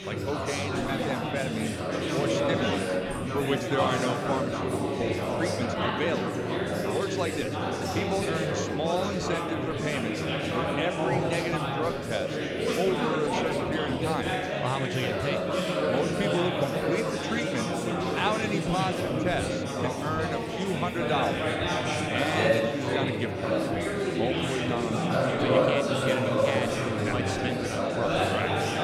like cocaine and methamphetamine or stimulants for which there are no pharmaceutical treatments available. It works like this people earn small incentives or payments for every negative drug test over a certain period of time. Well, how much are they getting paid? Most people who complete the treatment without any positive tests can earn a few hundred dollars, and it's usually on a gift card. Hopefully, not on their visa. So, you target. can't just get it in cash where you no. might spend it on drugs. Right.